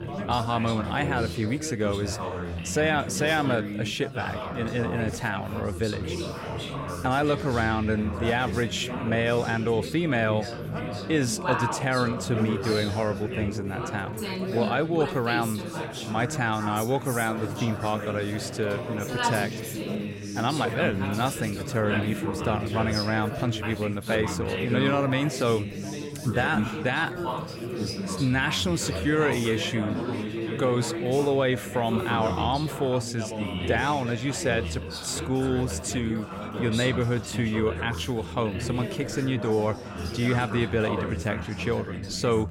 aha moment i had a few weeks ago is say, I, say i'm a, a shitbag bag in, in, in a town or a village and i look around and the average male and or female is a deterrent to me doing horrible things in that town well i walk around my town i walk around the theme park that i used to you know protect and i'm like there's nothing deterring me from starting running around punching people in the face or you know you know what i mean so that that national security issue goes all the way from our armed forces down, as you said, to schools, to your neighborhood, to your actual home. Someone kicks in your door. Do you have the ability to protect your children? So,